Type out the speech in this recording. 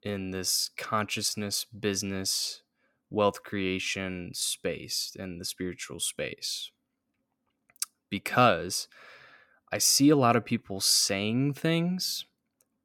in this consciousness, business, wealth creation space, in the spiritual space. Because I see a lot of people saying things,